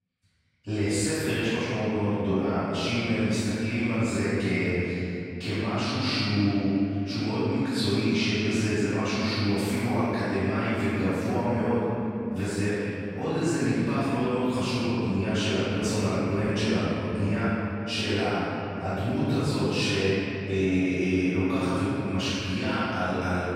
לספר יש משמעות מאוד גדולה, אנשים מסתכלים על זה כ, כמשהו שהוא, שהוא מאוד מקצועי, שיש בזה איזה משהו שהוא אפילו אקדמאי וגבוה מאוד, וזה עוד איזה נדבך מאוד מאוד חשוב בבנייה של הפרסונל ברנד שלנו, בבנייה של הדמות הזאת ש... לוקחת ומשפיעה על, על